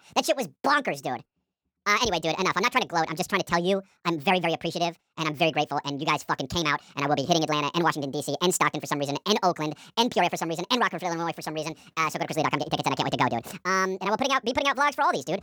That shit was bonkers, dude. Uh anyway, dude, enough. I'm not trying to gloat. I'm just trying to tell you I'm very very appreciative. And I'm very grateful. And you guys fucking came out. And I will be hitting Atlanta and Washington, D.C. and Stockton for some reason and Oakland and Peoria for some reason and Rockford, Illinois for some reason. Uh, so go to chrislee.com, get your tickets, and I can't wait to go, dude. Um, and I will putting out, be putting out vlogs for all these, dude,